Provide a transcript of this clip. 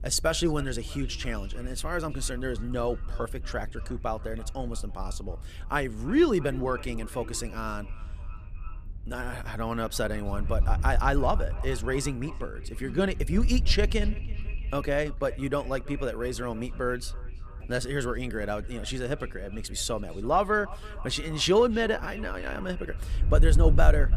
especially when there's a huge challenge. And as far as I'm concerned, there is no perfect tractor coop out there, and it's almost impossible. I've really been working and focusing on, I, I don't want to upset anyone, but I, I, I love it, is raising meat birds. If you're mm-hmm. gonna, if you eat chicken, okay, but you don't like people that raise their own meat birds, that's here's where Ingrid, I would, you know, she's a hypocrite, it makes me so mad. We love her, but she, and she'll admit it, I know, yeah, I'm a hypocrite, but there's no better.